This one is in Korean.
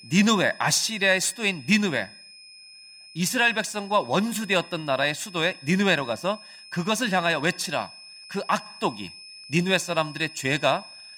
니누에, 아시리아의 수도인 니누에. 이스라엘 백성과 원수되었던 나라의 수도에 니누에로 가서 그것을 향하여 외치라. 그 악독이, 니누에 사람들의 죄가